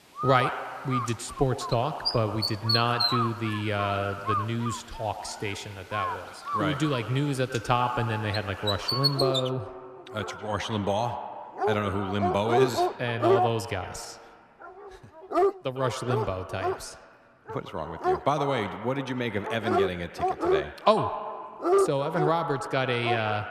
right we did sports talk but we did not do the uh the news talk station that that was right you do like news at the top and then they had like rush Limbo. that's uh, rush limbaugh i don't know who limbo is and all those guys the rush limbo types what is wrong with you? By the way, what did you make of Evan getting a ticket today? Oh, so Evan Roberts got a... Uh,